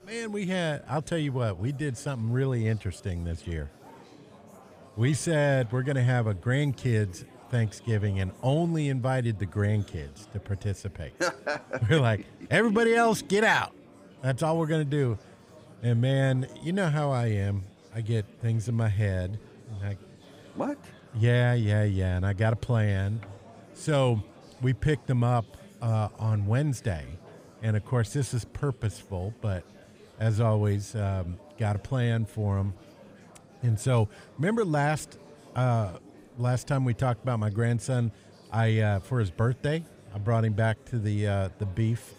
Man, we had, I'll tell you what, we did something really interesting this year. We said we're going to have a grandkids' Thanksgiving and only invited the grandkids to participate. we're like, everybody else, get out. That's all we're going to do. And man, you know how I am. I get things in my head and I, what? Yeah, yeah, yeah, and I got a plan. So we picked them up uh, on Wednesday, and of course this is purposeful. But as always, um, got a plan for them. And so remember last uh, last time we talked about my grandson, I uh, for his birthday I brought him back to the uh, the beef